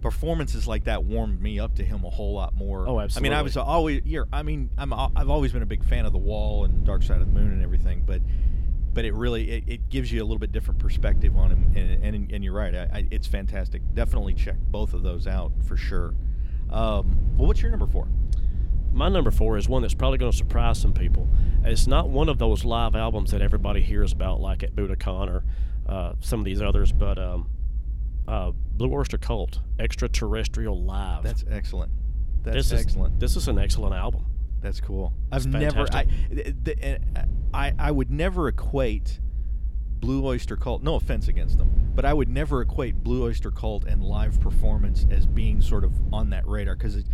performances like that warmed me up to him a whole lot more oh absolutely. I mean I was always yeah I mean I'm a, I've always been a big fan of the wall and dark side of the moon and everything but but it really it, it gives you a little bit different perspective on him and and, and you're right I, I, it's fantastic definitely check both of those out for sure um, well what's your number four my number four is one that's probably gonna surprise some people it's not one of those live albums that everybody hears about like at Budokan or uh, some of these others but um, uh, Blue Oyster Cult, Extraterrestrial Live. That's excellent. That's this is, excellent. This is an excellent album. That's cool. It's I've fantastic. never. I, the, I, I would never equate Blue Oyster Cult, no offense against them, but I would never equate Blue Oyster Cult and live performance as being sort of on that radar because